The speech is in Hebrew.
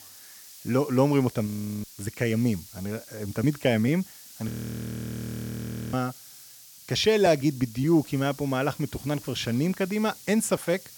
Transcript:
לא, לא אומרים אותם זה קיימים, אני, הם תמיד קיימים. אני ג'קמה, קשה להגיד בדיוק אם היה פה מהלך מתוכנן כבר שנים קדימה, אין ספק